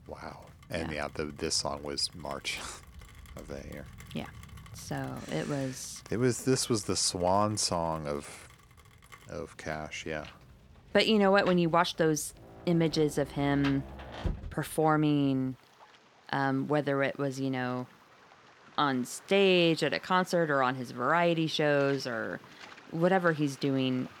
wow and yeah, yeah the, this song was march of that year yeah so it was it was this was the swan song of of cash yeah but you know what when you watch those images of him performing um whether it was you know on stage at a concert or on his variety shows or whatever he's doing